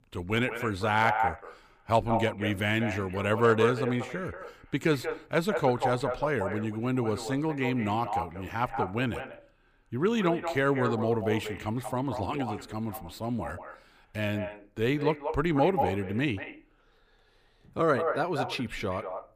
to win it for Zach or help him get revenge or whatever it is, I mean, sure. Because as a coach, as a player, when you go into a single game knockout and you have to win it, you really don't care where the motivation comes from as long as it's coming from somewhere. And they look pretty motivated to me. All right. That was a cheap shot.